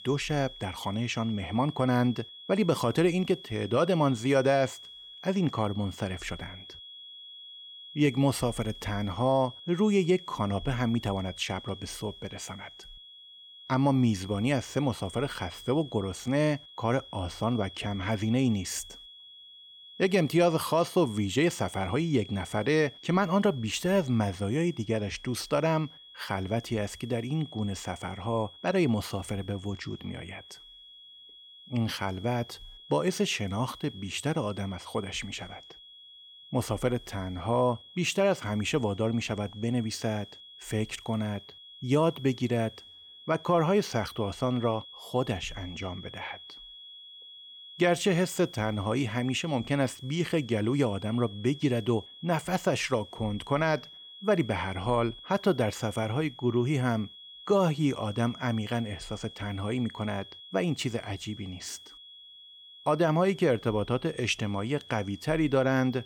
دو شب در خانهشان مهمان کنند ولی به خاطر اینکه تعدادمان زیاد است از این کار منصرف شدند. یک مسافر تنها روی یک کاناپه هم میتواند شب را به صبح برساند. اما میزبانی از سه مسافر خسته و گرسنه کار آسان و کم هزینه ای نیست. یک امتیاز خاص و ویژه سفرهای یک نفره که من آن را بیشتر از مزایای دیگرش دوست دارم خلوتی است که در این گونه سفرها برای مسافر به وجود می آید. این خلوت باعث شناخت بیشتر آدم از خودش می شود. مسافر تنها بیشتر از همیشه وادار می شود بنویسد، فکر کند، یاد بگیرد و کارهای سخت و آسان را خودش انجام بدهد. گرچه حس تنهایی همیشه ممکن است بیخ گلوی آدم را بگیرد و نفسش را کند کند، ولی به هر حال حتی در سفرهای گروهی هم گاهی آدم عمیقا احساس تنهایی می کند و این چیز عجیبی نیست. آدمهایی که ارتباطات اجتماعی قوی تری دارند